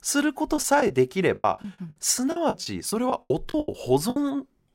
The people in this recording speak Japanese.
することさえできればすなわちそれは音を保存